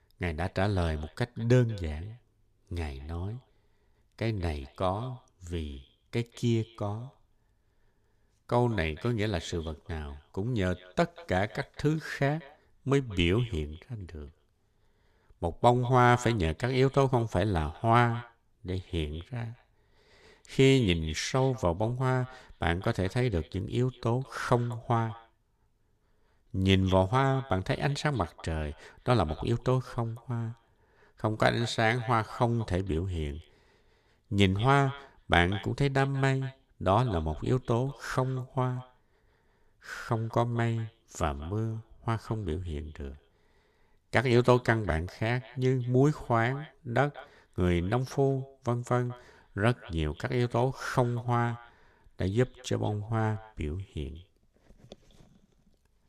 ngài đã trả lời một cách đơn giản ngài nói cái này có vì cái kia có câu này có nghĩa là sự vật nào cũng nhờ tất cả các thứ khác mới biểu hiện ra được một bông hoa phải nhờ các yếu tố không phải là hoa để hiện ra khi nhìn sâu vào bông hoa bạn có thể thấy được những yếu tố không hoa Nhìn vào hoa, bạn thấy ánh sáng mặt trời, đó là một yếu tố không hoa. Không có ánh sáng, hoa không thể biểu hiện. Nhìn hoa, bạn cũng thấy đám mây, đó là một yếu tố không hoa. Không có mây và mưa, hoa không biểu hiện được. Các yếu tố căn bản khác như muối khoáng, đất, người nông phu, vân vân Rất nhiều các yếu tố không hoa đã giúp cho bông hoa biểu hiện.